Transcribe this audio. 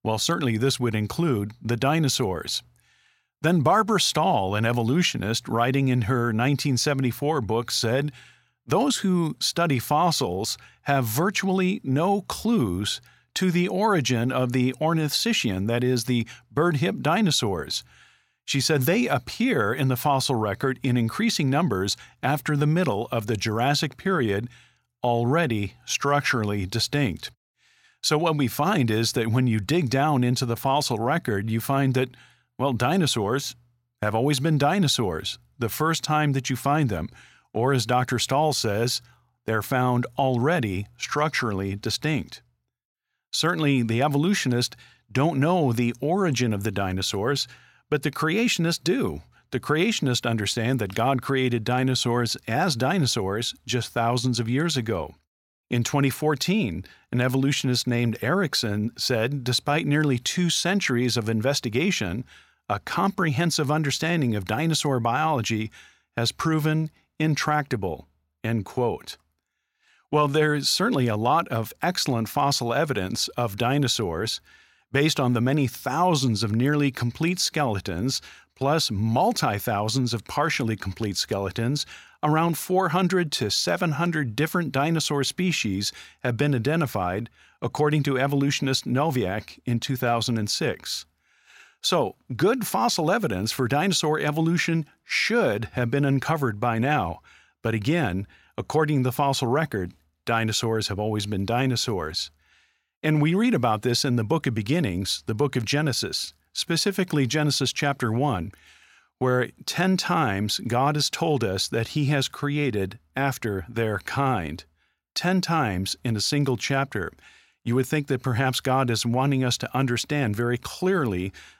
well certainly this would include the dinosaurs then barbara stahl an evolutionist writing in her 1974 book said those who study fossils have virtually no clues to the origin of the ornithischian that is the bird hip dinosaurs she said they appear in the fossil record in increasing numbers after the middle of the jurassic period already structurally distinct so, what we find is that when you dig down into the fossil record, you find that, well, dinosaurs have always been dinosaurs the first time that you find them, or as Dr. Stahl says, they're found already structurally distinct. Certainly, the evolutionists don't know the origin of the dinosaurs, but the creationists do. The creationists understand that God created dinosaurs as dinosaurs just thousands of years ago in 2014 an evolutionist named erickson said despite nearly two centuries of investigation a comprehensive understanding of dinosaur biology has proven intractable end quote well there's certainly a lot of excellent fossil evidence of dinosaurs Based on the many thousands of nearly complete skeletons, plus multi thousands of partially complete skeletons, around 400 to 700 different dinosaur species have been identified, according to evolutionist Noviak in 2006. So, good fossil evidence for dinosaur evolution should have been uncovered by now. But again, according to the fossil record, dinosaurs have always been dinosaurs. And we read about this in the book of beginnings, the book of Genesis, specifically Genesis chapter 1, where 10 times God has told us that he has created after their kind. 10 times in a single chapter. You would think that perhaps God is wanting us to understand very clearly